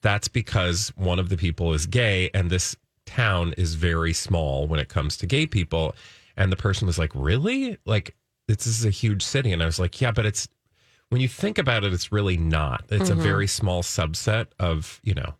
That's because one of the people is gay and this town is very small when it comes to gay people. And the person was like, Really? Like, it's, this is a huge city. And I was like, Yeah, but it's when you think about it, it's really not, it's mm-hmm. a very small subset of, you know,